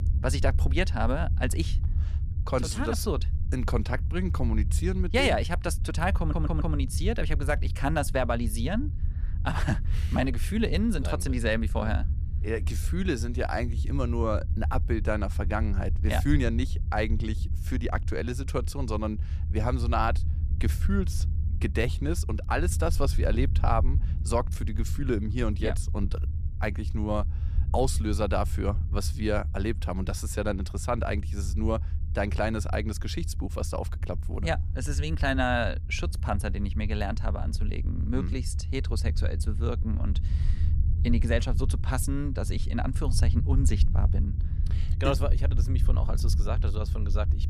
was ich da probiert habe, als ich konnte total absurd in Kontakt bringen, kommunizieren mit dir. Ja, denen? ja, ich habe das total kommuniziert, aber ich habe gesagt, ich kann das verbalisieren, aber meine Gefühle innen sind trotzdem dieselben wie vorher. Ja, Gefühle sind ja eigentlich immer nur ein Abbild deiner Vergangenheit. Wir ja. fühlen ja nicht eigentlich für die aktuelle Situation, sondern wir haben so eine Art Gefühlsgedächtnis und alles das, was wir erlebt haben, sorgt für die Gefühle im Hier und Jetzt ja. und eigentlich nur Auslöser dafür, was wir erlebt haben. Und das ist ja dann interessant. Eigentlich ist es nur dein kleines eigenes Geschichtsbuch, was da aufgeklappt wurde. Ja, es ist wie ein kleiner Schutzpanzer, den ich mir gelernt habe, anzulegen, möglichst hm. heterosexuell zu wirken und in die Gesellschaft so zu passen, dass ich in Anführungszeichen unsichtbar bin. Genau, ich, das war, ich hatte das nämlich von auch, als du es gesagt hast, du hast von gesagt, ich